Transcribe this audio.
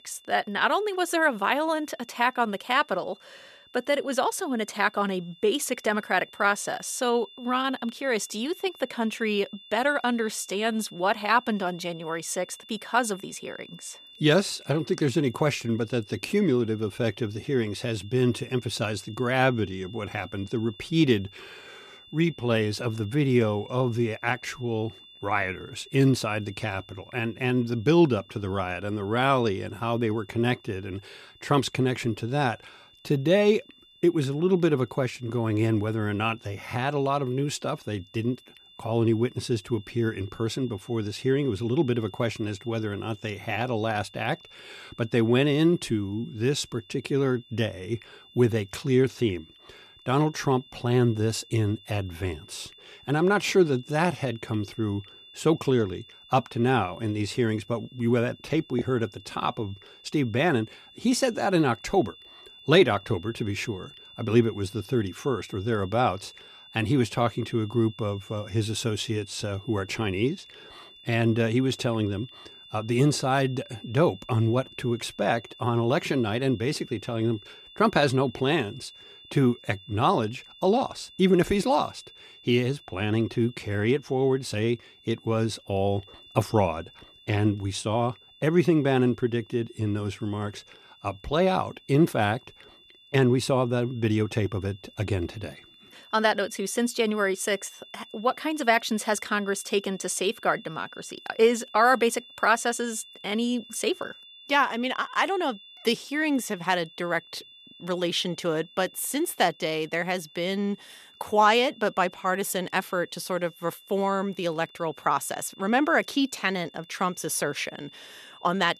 6th. That not only was there a violent attack on the Capitol, but that it was also an attack on a basic democratic process. So, Ron, I'm curious, do you think the country better understands what happened on January 6th because of these hearings? yes, i don't think there's any question but that the cumulative effect of the hearings has been to emphasize the gravity of what happened, the repeated replays of the video of the actual rioters inside the capitol, and, and the build-up to the riot and the rally and how they were connected and trump's connection to that. today, it was a little bit of a question going in whether or not they had a lot of new stuff. they didn't. Call any witnesses to appear in person before this hearing. It was a little bit of a question as to whether or not they had a last act, but they went into this particular day with a clear theme. Donald Trump planned this in advance, and I'm not sure that that had come through so clearly up to now in these hearings, but we were that tape we heard at the top of Steve Bannon he said that in October, late October, to be sure, I believe it was the thirty first or thereabouts. And he was talking to a group of uh, his associates uh, who are Chinese. And uh, he was telling them uh, the inside dope on what to expect on election night and basically telling them Trump has no plans to acknowledge a loss, even if he's lost. He is planning to carry it forward, say it was all a fraud. And we saw everything Bannon predicted in those remarks uh, play out, in fact. And we saw the videotape of it again today. On that note, too, since January sixth, what kinds of actions has Congress taken to safeguard democracy? Is are our basic processes any safer? Yeah, I mean, I, I don't know. If the hearings have had a direct relation to it, but since that day, there has been quiet but bipartisan effort to sort of reform the electoral process. remember, a key tenet of trump's assertion on that